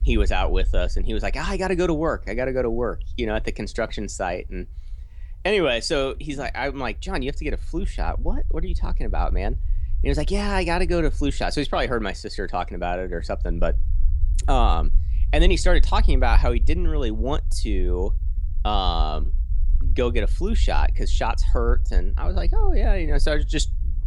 he was out with us. And he was like, ah, "I got to go to work. I got to go to work." You know, at the construction site. And anyway, so he's like, "I'm like, John, you have to get a flu shot. What? What are you talking about, man?" And he was like, "Yeah, I got to go to flu shot." So he's probably heard my sister talking about it or something. But um and then he started talking about how he didn't really want to um, go get a flu shot because shots hurt. And I was like, "Oh yeah, you know." So I was just,